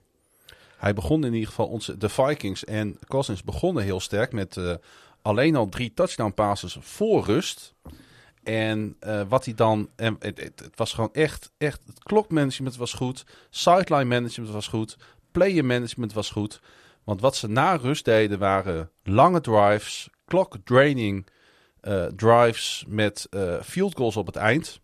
Hij begon in ieder geval. De Vikings en Cousins begonnen heel sterk met uh, alleen al drie touchdown passes voor Rust. En uh, wat hij dan. Het het was gewoon echt. echt, Het klokmanagement was goed. Sideline management was goed. Player management was goed. Want wat ze na Rust deden, waren lange drives. Clock draining uh, drives met uh, field goals op het eind.